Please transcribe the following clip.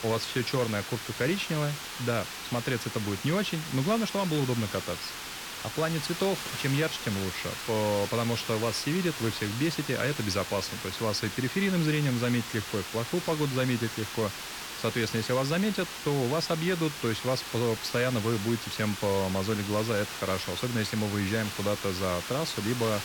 у вас все черная, куртка коричневая, да, смотреться это будет не очень, но главное, что вам было удобно кататься. А в плане цветов, чем ярче, тем лучше, потому что вас все видят, вы всех бесите, а это безопасно. То есть вас и периферийным зрением заметить легко, и в плохую погоду заметить легко. Соответственно, если вас заметят, то вас объедут, то есть вас постоянно вы будете всем по мозоли глаза, это хорошо. Особенно, если мы выезжаем куда-то за трассу, либо